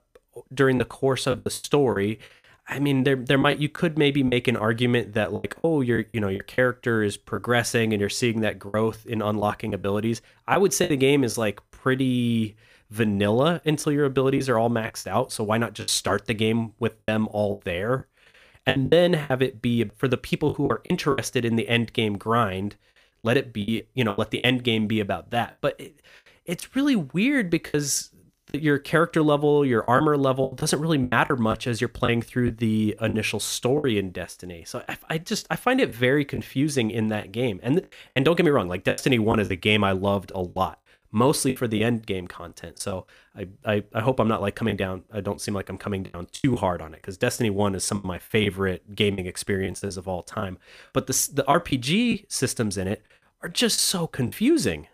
during the course of the story. I mean, there there might you could maybe make an argument that like, "Oh, your you know, your character is progressing and you're seeing that growth in unlocking abilities." I would say the game is like pretty vanilla until your abilities are all maxed out so why not just start the game with them all there and then have it be for the people who are interested in the end game grind let it be you know let the end game be about that but it, it's really weird because the, your character level your armor level doesn't really matter much as you're playing through the initial story in destiny so I, I just i find it very confusing in that game and and don't get me wrong like destiny one is a game i loved a lot Mostly for the end game content. So, I, I, I hope I'm not like coming down, I don't seem like I'm coming down too hard on it because Destiny 1 is some of my favorite gaming experiences of all time. But the, the RPG systems in it are just so confusing.